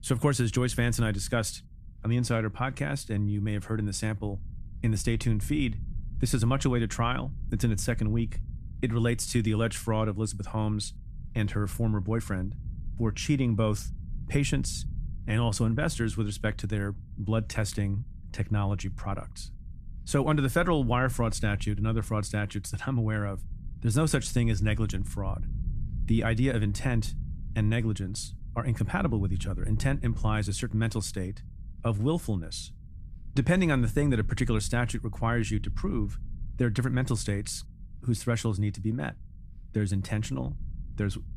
So, of course, as Joyce Vance and I discussed on the Insider podcast, and you may have heard in the sample in the Stay Tuned feed, this is a much awaited trial. It's in its second week. It relates to the alleged fraud of Elizabeth Holmes and her former boyfriend for cheating both patients and also investors with respect to their blood testing technology products. So under the federal wire fraud statute and other fraud statutes that I'm aware of, there's no such thing as negligent fraud. The idea of intent and negligence are incompatible with each other. Intent implies a certain mental state of willfulness. Depending on the thing that a particular statute requires you to prove, there are different mental states whose thresholds need to be met. There's intentional, there's